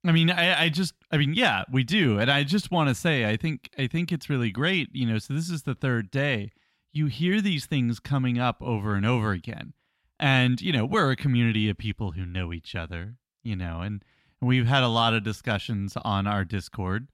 I mean, I I just I mean, yeah, we do. And I just want to say I think I think it's really great, you know, so this is the third day you hear these things coming up over and over again. And, you know, we're a community of people who know each other, you know, and, and we've had a lot of discussions on our Discord,